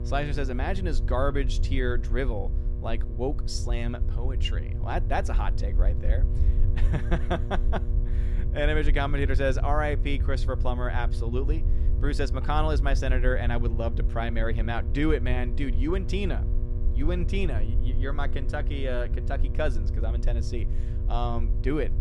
Slicer says, Imagine his garbage tier drivel like woke slam poetry. Well, that's a hot take right there. Animation commentator says, RIP, Christopher Plummer, absolutely. Bruce says, McConnell is my senator and I would love to primary him out. Do it, man. Dude, you and Tina you and Tina you're my Kentucky uh, Kentucky cousins because I'm in Tennessee um, do it